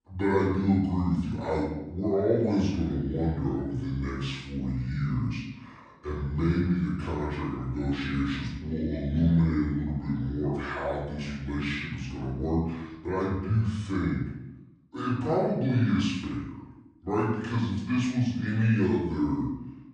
But I do agree with you. I, we're always going to wonder over the next four years, and maybe the contract negotiations will illuminate a little bit more of how this relationship is going to work. But I do think it probably is fair, right? Because if this was any other